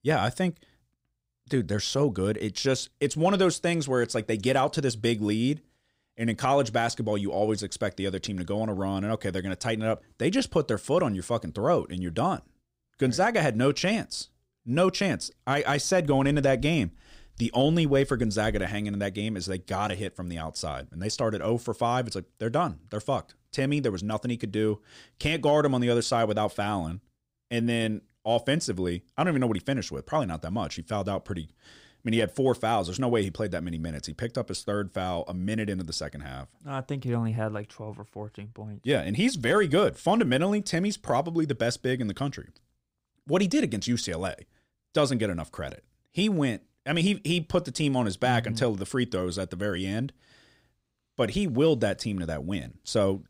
yeah, I think, dude, they're so good. It's just, it's one of those things where it's like they get out to this big lead, and in college basketball, you always expect the other team to go on a run and okay, they're gonna tighten it up. They just put their foot on your fucking throat and you're done. Gonzaga right. had no chance. No chance. I, I said going into that game, the only way for Gonzaga to hang in that game is they gotta hit from the outside. And they started 0 for five. It's like they're done. They're fucked. Timmy, there was nothing he could do. Can't guard him on the other side without fouling. And then Offensively, I don't even know what he finished with. Probably not that much. He fouled out pretty I mean, he had four fouls. There's no way he played that many minutes. He picked up his third foul a minute into the second half. I think he only had like twelve or fourteen points. Yeah, and he's very good. Fundamentally, Timmy's probably the best big in the country. What he did against UCLA doesn't get enough credit. He went, I mean, he he put the team on his back mm-hmm. until the free throws at the very end. But he willed that team to that win. So